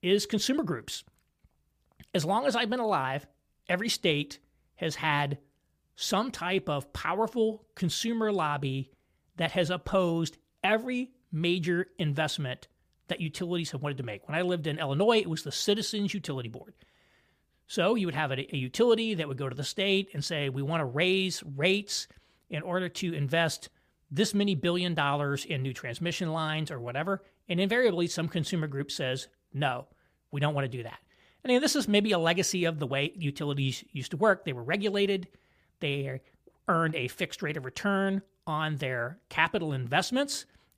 is consumer groups. As long as I've been alive, every state has had some type of powerful consumer lobby that has opposed every major investment that utilities have wanted to make. When I lived in Illinois, it was the Citizens Utility Board. So you would have a, a utility that would go to the state and say, we want to raise rates in order to invest this many billion dollars in new transmission lines or whatever. And invariably, some consumer group says, no, we don't want to do that. I and mean, this is maybe a legacy of the way utilities used to work. They were regulated, they earned a fixed rate of return on their capital investments.